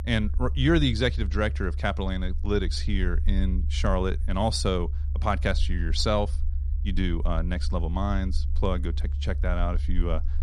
And r- you're the executive director of Capital Analytics here in Charlotte and also a podcaster yourself. You do uh, Next Level Minds, plug, go t- check that out if you uh,